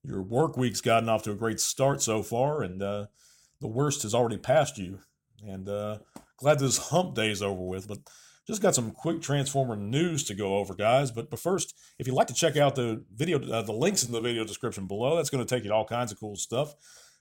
your work week's gotten off to a great start so far, and uh, the worst has already passed you. And uh, glad this hump day's over with. But just got some quick Transformer news to go over, guys. But but first, if you'd like to check out the video, uh, the links in the video description below. That's going to take you to all kinds of cool stuff.